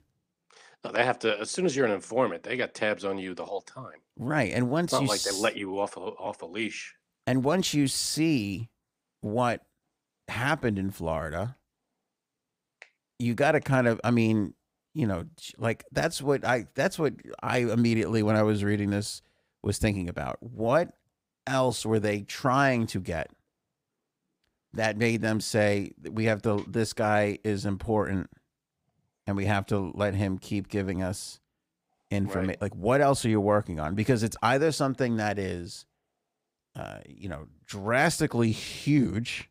no, they have to as soon as you're an informant they got tabs on you the whole time right and once it's not you like they let you off off a leash and once you see what happened in florida you got to kind of i mean you know like that's what i that's what i immediately when i was reading this was thinking about what Else were they trying to get that made them say, We have to, this guy is important and we have to let him keep giving us information. Right. Like, what else are you working on? Because it's either something that is, uh, you know, drastically huge,